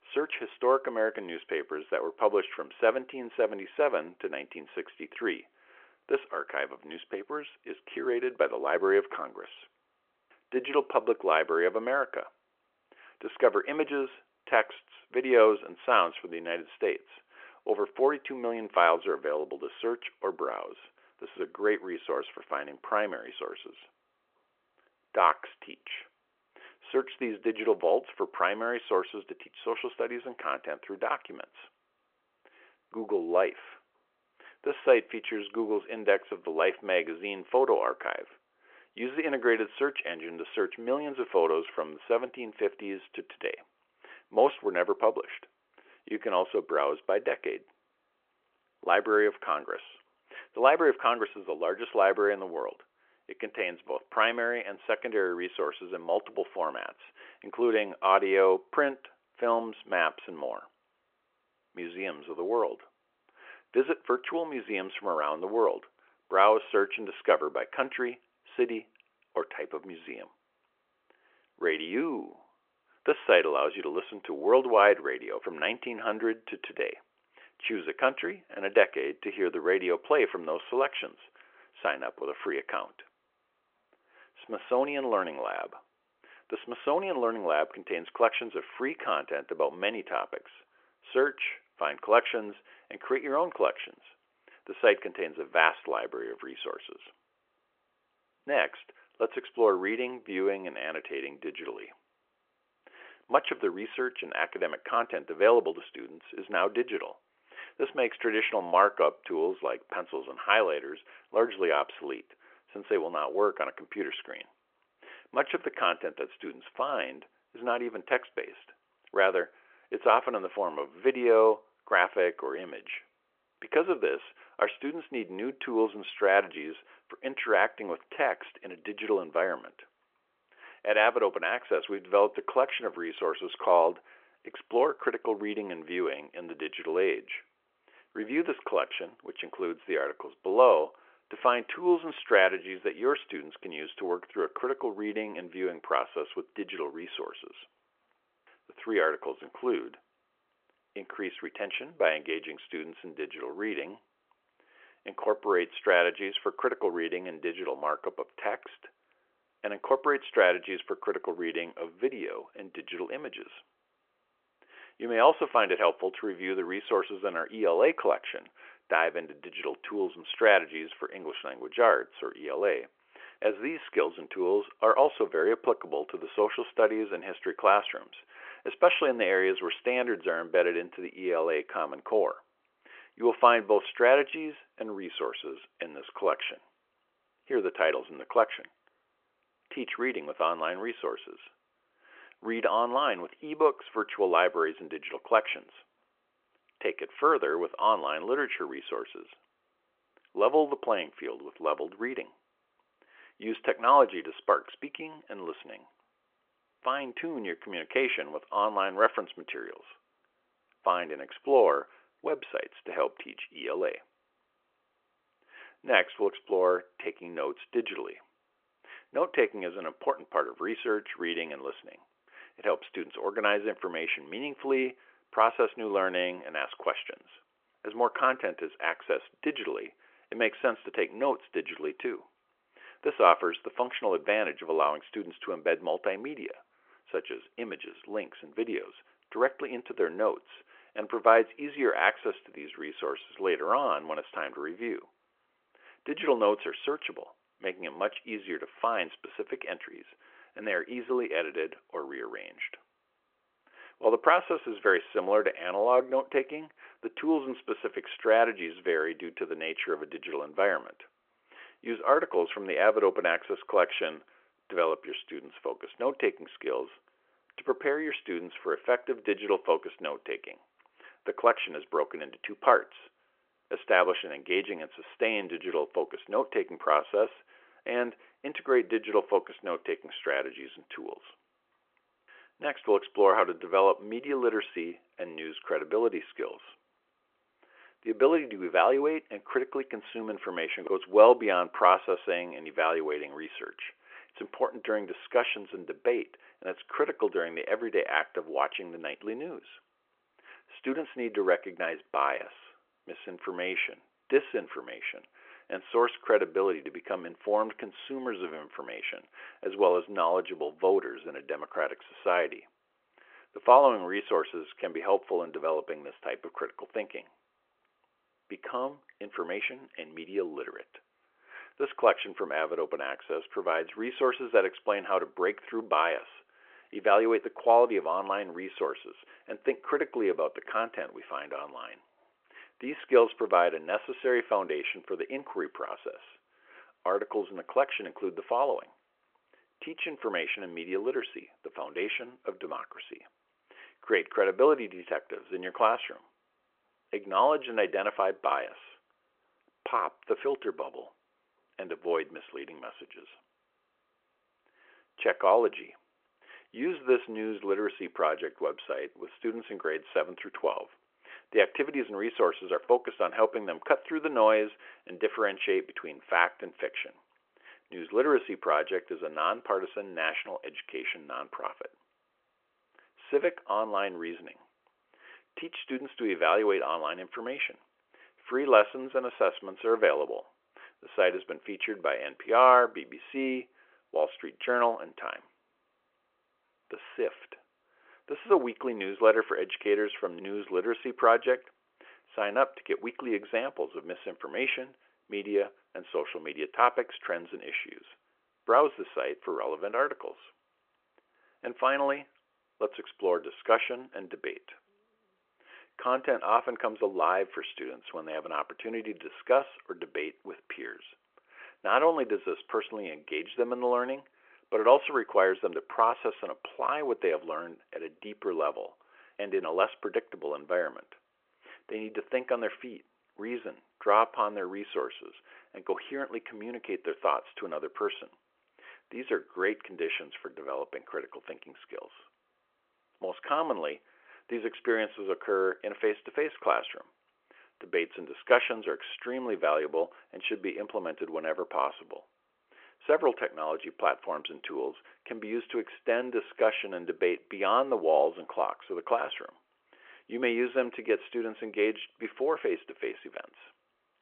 Search historic American newspapers that were published from 1777 to 1963. This archive of newspapers is curated by the Library of Congress. Digital Public Library of America. Discover images, texts, videos, and sounds from the United States. Over 42 million files are available to search or browse. This is a great resource for finding primary sources. Docs Teach. Search these digital vaults for primary sources to teach social studies and content through documents. Google Life. This site features Google's index of the Life magazine photo archive. Use the integrated search engine to search millions of photos from the 1750s to today. Most were never published. You can also browse by decade. Library of Congress. The Library of Congress is the largest library in the world. It contains both primary and secondary resources in multiple formats, including audio, print, films, maps, and more. Museums of the World. Visit virtual museums from around the world. Browse, search, and discover by country, city, or type of museum. Radio. This site allows you to listen to worldwide radio from 1900 to today. Choose a country and a decade to hear the radio play from those selections. Sign up with a free account. Smithsonian Learning Lab. The Smithsonian Learning Lab contains collections of free content about many topics. Search, find collections, and create your own collections. The site contains a vast library of resources. Next, let's explore reading, viewing, and annotating digitally. Much of the research and academic content available to students is now digital. This makes traditional markup tools like pencils and highlighters largely obsolete, since they will not work on a computer screen. Much of the content that students find is not even text based. Rather, it's often in the form of video, graphic, or image. Because of this, our students need new tools and strategies for interacting with text in a digital environment. At AVID Open Access, we've developed a collection of resources called Explore critical reading and viewing in the digital age. Review this collection, which includes the articles below, to find tools and strategies that your students can use to work through a critical reading and viewing process with digital resources. The three articles include Increase retention by engaging students in digital reading, Incorporate strategies for critical reading and digital markup of text, and Incorporate strategies for critical reading of video and digital images. You may also find it helpful to review the resources in our ELA collection, Dive into Digital Tools and Strategies for English Language Arts, or ELA, as these skills and tools are also very applicable to the social studies and history classrooms, especially in the areas where standards are embedded into the ELA Common Core. You will find both strategies and resources in this collection. Here are the titles in the collection Teach reading with online resources. Read online with ebooks, virtual libraries, and digital collections. Take it further with online literature resources. Level the playing field with leveled reading. Use technology to spark speaking and listening. Fine tune your communication with online reference materials. Find and explore websites to help teach ELA. Next, we'll explore taking notes digitally. Note taking is an important part of research, reading, and listening. It helps students organize information meaningfully, process new learning, and ask questions. As more content is accessed digitally, it makes sense to take notes digitally, too. This offers the functional advantage of allowing students to embed multimedia, such as images, links, and videos, directly into their notes, and provides easier access to these resources later on when it's time to review. Digital notes are searchable. Making it much easier to find specific entries, and they are easily edited or rearranged. While the process is very similar to analog note taking, the tools and specific strategies vary due to the nature of a digital environment. Use articles from the AVID Open Access Collection, Develop Your Students' Focused Note Taking Skills, to prepare your students for effective digital focused note taking. The collection is broken into two parts. Establish an engaging and sustained digital focused note taking process, and integrate digital focused note taking strategies and tools. Next, we'll explore how to develop media literacy and news credibility skills. The ability to evaluate and critically consume information goes well beyond processing and evaluating research. It's important during discussions and debate, and it's critical during the everyday act of watching the nightly news. Students need to recognize bias. Misinformation, disinformation, and source credibility to become informed consumers of information as well as knowledgeable voters in a democratic society. The following resources can be helpful in developing this type of critical thinking Become Information and Media Literate. This collection from Avid Open Access provides resources that explain how to break through bias, evaluate the quality of online resources, and think critically about the content we find online. These skills provide a necessary foundation for the inquiry process. Articles in the collection include the following Teach information and media literacy, the foundation of democracy. Create credibility detectives in your classroom. Acknowledge and identify bias. Pop the filter bubble. And avoid misleading messages. Checkology Use this news literacy project website with students in grades 7 through 12. The activities and resources are focused on helping them cut through the noise and differentiate between fact and fiction. News Literacy Project is a nonpartisan national education nonprofit. Civic Online Reasoning Teach students to evaluate online information. Free lessons and assessments are available. The site has been featured by NPR, BBC, Wall Street Journal, and Time. The SIFT. This is a weekly newsletter for educators from News Literacy Project. Sign up to get weekly examples of misinformation, media, and social media topics, trends, and issues. Browse the site for relevant articles. And finally, let's explore discussion and debate. Content often comes alive for students when they have an opportunity to discuss or debate with peers. Not only does this personally engage them in the learning, but it also requires them to process and apply what they have learned at a deeper level and in a less predictable environment. They need to think on their feet, reason, draw upon their resources, and coherently communicate their thoughts to another person. These are great conditions for developing critical thinking skills. Most commonly, these experiences occur in a face to face classroom. Debates and discussions are extremely valuable and should be implemented whenever possible. Several technology platforms and tools can be used to extend discussion and debate beyond the walls and clocks of the classroom. You may use them to get students engaged before face to face events.